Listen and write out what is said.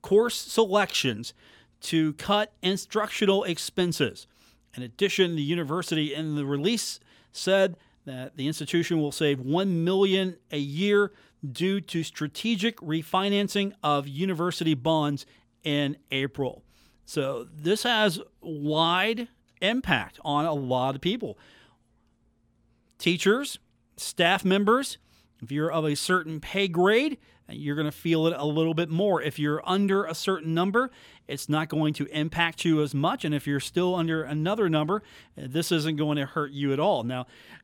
course selections to cut instructional expenses. In addition, the university in the release said that the institution will save 1 million a year due to strategic refinancing of university bonds in April. So, this has wide impact on a lot of people. Teachers, Staff members, if you're of a certain pay grade, you're gonna feel it a little bit more. If you're under a certain number, it's not going to impact you as much. And if you're still under another number, this isn't going to hurt you at all. Now,